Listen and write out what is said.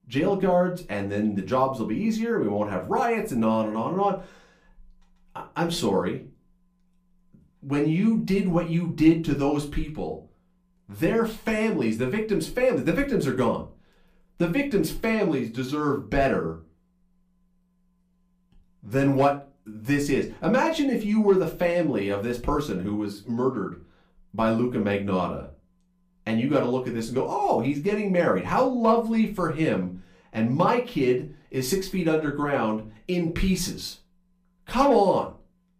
jail guards and then the jobs will be easier we won't have riots and on and on and on i'm sorry when you did what you did to those people their families, the victims' families, the victims are gone. The victims' families deserve better than what this is. Imagine if you were the family of this person who was murdered by Luca Magnata, and you got to look at this and go, oh, he's getting married. How lovely for him. And my kid is six feet underground in pieces. Come on.